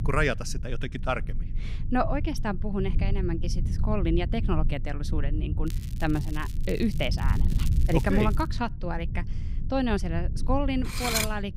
rajata sitä jotenkin tarkemmin? No oikeastaan puhun ehkä enemmänkin siitä Skollin ja teknologiateollisuuden niin kuin tämmöisenä yhteisäänellä. Eli okay. mulla on kaksi hattua, eli toinen on siellä Skollin puolella, eli